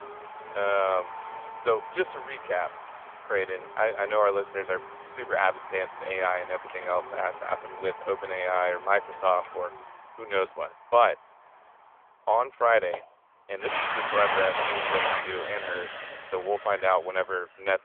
um, so just to recap brady I, I know our listeners are super avid fans of ai and everything else that has to happen with open ai or microsoft or who knows what but on friday and this is just what i've read and listened to and heard so we'll find out whenever